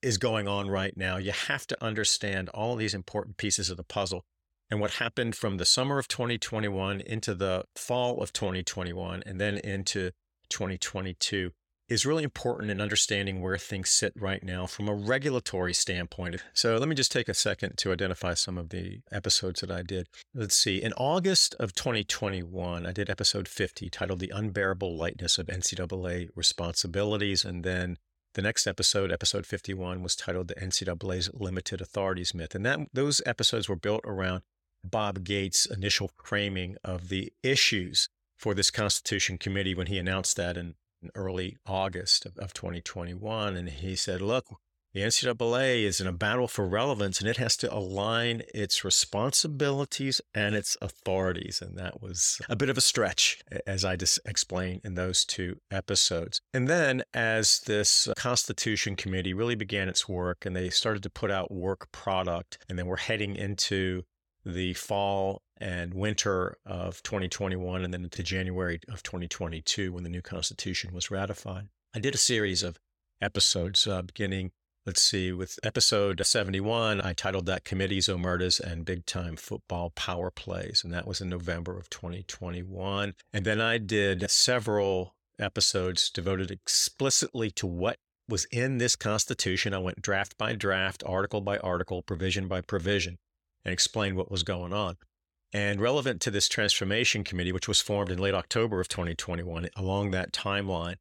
is going on right now, you have to understand all of these important pieces of the puzzle and what happened from the summer of 2021 into the fall of 2021 and then into 2022. Is really important in understanding where things sit right now from a regulatory standpoint. So let me just take a second to identify some of the episodes that I did. Let's see, in August of 2021, I did episode 50 titled "The Unbearable Lightness of NCAA Responsibilities," and then the next episode, episode 51, was titled "The NCAA's Limited Authorities Myth." And that those episodes were built around Bob Gates' initial framing of the issues for this Constitution Committee when he announced that and. Early August of 2021. And he said, Look, the NCAA is in a battle for relevance and it has to align its responsibilities and its authorities. And that was a bit of a stretch, as I just explained in those two episodes. And then, as this Constitution Committee really began its work and they started to put out work product, and then we're heading into the fall. And winter of 2021, and then into January of 2022, when the new constitution was ratified, I did a series of episodes. Uh, beginning, let's see, with episode 71, I titled that "Committees, Omerdas, and Big Time Football Power Plays," and that was in November of 2021. And then I did several episodes devoted explicitly to what was in this constitution. I went draft by draft, article by article, provision by provision, and explained what was going on and relevant to this transformation committee, which was formed in late october of 2021, along that timeline,